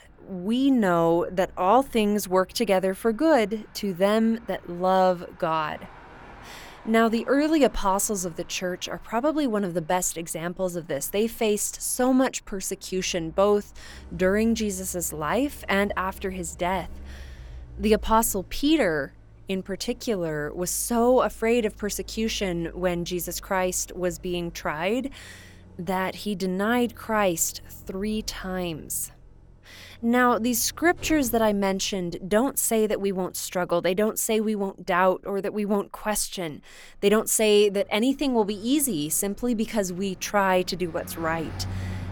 "We know that all things work together for good to them that love God." Now, the early apostles of the church are probably one of the best examples of this. They faced so much persecution, both during Jesus' life and after his death. The apostle Peter, in particular, was so afraid of persecution when Jesus Christ was being tried that he denied Christ three times. Now, these scriptures that I mentioned don't say that we won't struggle. They don't say we won't doubt or that we won't question. They don't say that anything will be easy simply because we try to do what's right.